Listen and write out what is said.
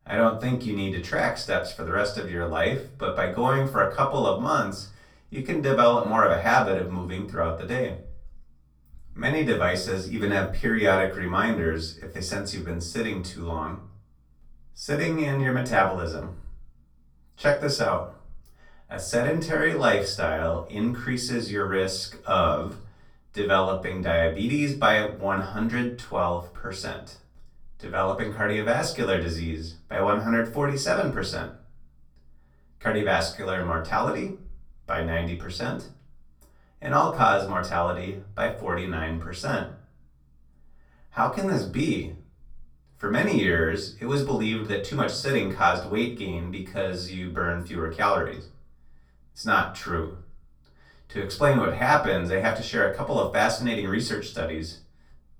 I don't think you need to track steps for the rest of your life, but by going for a couple of months, you can develop more of a habit of moving throughout the day. Many devices even have periodic reminders if they sense you've been sitting too long. Sitting in your metabolism. Check this out. A sedentary lifestyle increases your risk of developing diabetes by 112%, developing cardiovascular disease by 147%, cardiovascular mortality by 90%. And all cause mortality by 49%. How can this be? For many years, it was believed that too much sitting caused weight gain because you burn fewer calories. It's not true. To explain what happens, I have to share a couple of fascinating research studies.